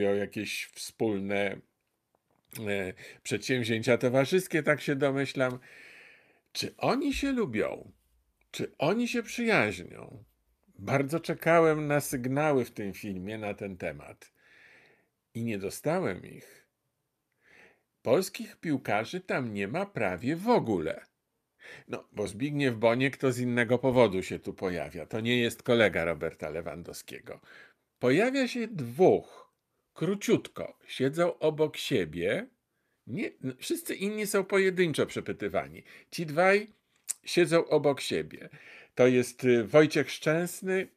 jakieś wspólne przedsięwzięcia towarzyskie. Tak się domyślam. Czy oni się lubią? Czy oni się przyjaźnią? Bardzo czekałem na sygnały w tym filmie na ten temat. I nie dostałem ich. Polskich piłkarzy tam nie ma prawie w ogóle. No, bo Zbigniew Bonie, kto z innego powodu się tu pojawia. To nie jest kolega Roberta Lewandowskiego. Pojawia się dwóch króciutko. Siedzą obok siebie. Nie, no wszyscy inni są pojedynczo przepytywani. Ci dwaj siedzą obok siebie. To jest Wojciech Szczęsny